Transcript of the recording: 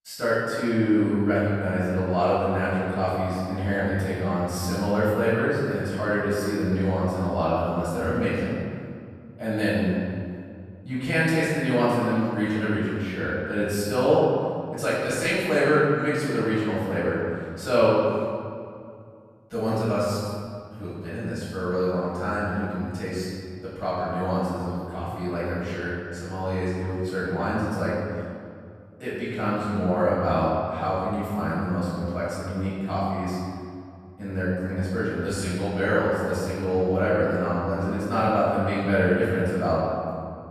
start to recognize that a lot of the natural coffees inherently take on similar flavors. And it's harder to see the nuance in a lot of them unless they're amazing. And then you can taste the nuance in them region to region, sure. But it's still. It's like the same flavor mixed with a regional flavor. So, the ones of us who have been in this for a really long time and who can taste the proper nuances of coffee, like I'm sure sommeliers do with certain wines, it's like it becomes more about how can you find the most complex and unique coffees in their cleanest version the single barrels, the single whatever, the non blends. And it's not about them being better or different. It's about